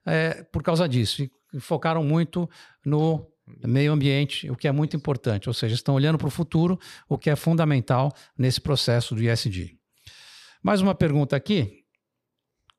é, por causa disso, e, focaram muito no meio ambiente, o que é muito importante, ou seja, estão olhando para o futuro, o que é fundamental nesse processo do ISD. Mais uma pergunta aqui.